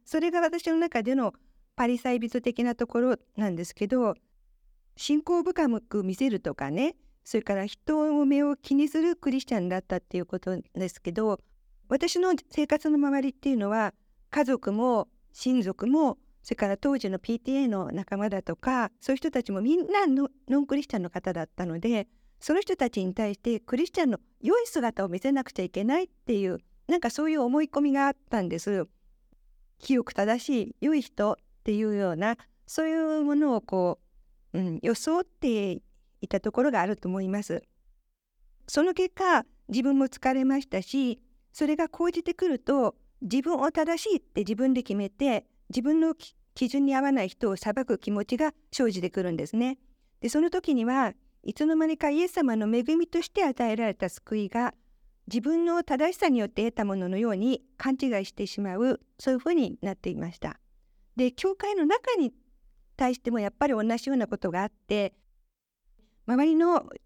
それが私の中での。パリサイビズ的なところなんですけど、信仰深く見せるとかね、それから人目を気にするクリスチャンだったっていうことですけど、私の生活の周りっていうのは、家族も親族も、それから当時の PTA の仲間だとか、そういう人たちもみんなノンクリスチャンの方だったので、その人たちに対してクリスチャンの良い姿を見せなくちゃいけないっていう、なんかそういう思い込みがあったんです。清く正しい良い良人っていうような、そういうものをこう予想、うん、っていたところがあると思います。その結果、自分も疲れましたし、それがこじてくると、自分を正しいって自分で決めて、自分の基準に合わない人を裁く気持ちが生じてくるんですね。で、その時にはいつの間にかイエス様の恵みとして与えられた救いが、自分の正しさによって得たもののように勘違いしてしまう、そういうふうになっていました。で、教会の中に対してもやっぱり同じようなことがあって周りの